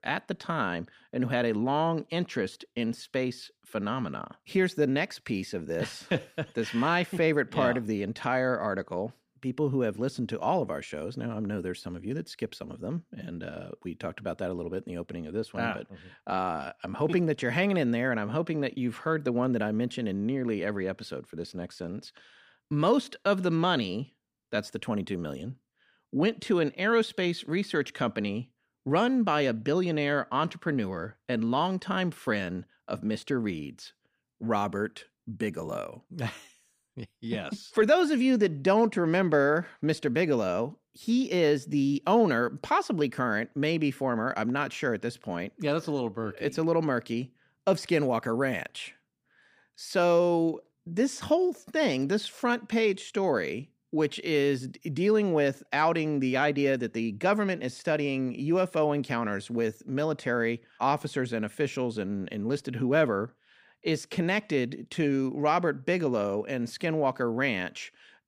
at the time and who had a long interest in space phenomena. Here's the next piece of this this is my favorite part yeah. of the entire article. People who have listened to all of our shows, now I know there's some of you that skip some of them, and uh, we talked about that a little bit in the opening of this one, ah. but mm-hmm. uh, I'm hoping that you're hanging in there and I'm hoping that you've heard the one that I mention in nearly every episode for this next sentence. Most of the money. That's the 22 million went to an aerospace research company run by a billionaire entrepreneur and longtime friend of Mr. Reed's, Robert Bigelow. yes. For those of you that don't remember Mr. Bigelow, he is the owner, possibly current, maybe former. I'm not sure at this point. Yeah, that's a little murky. It's a little murky of Skinwalker Ranch. So, this whole thing, this front page story, which is dealing with outing the idea that the government is studying UFO encounters with military officers and officials and enlisted whoever is connected to Robert Bigelow and Skinwalker Ranch